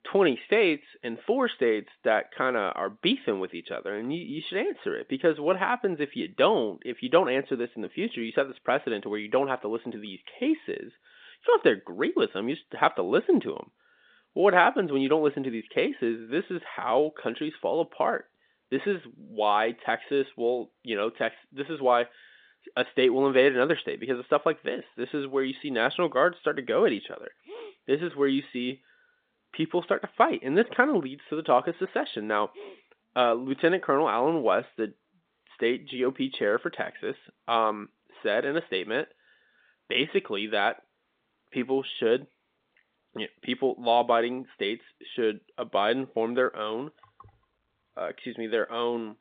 20 states and four states that kind of are beefing with each other and you, you should answer it because what happens if you don't, if you don't answer this in the future, you set this precedent to where you don't have to listen to these cases. You don't have to agree with them. You just have to listen to them. Well, what happens when you don't listen to these cases? This is how countries fall apart. This is why Texas will, you know, Texas, this is why a state will invade another state because of stuff like this. This is where you see National Guards start to go at each other. This is where you see people start to fight. And this kind of leads to the talk of secession. Now, uh, Lieutenant Colonel Alan West, the state GOP chair for Texas, um, said in a statement basically that people should. You know, people law-abiding states should abide and form their own uh, excuse me their own